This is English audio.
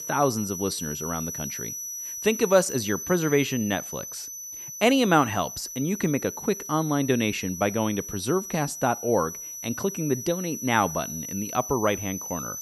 thousands of listeners around the country. Think of us as your preservation Netflix. Any amount helps, and you can make a quick online donation by going to preservecast.org and clicking the Donate Now button in the upper right hand corner.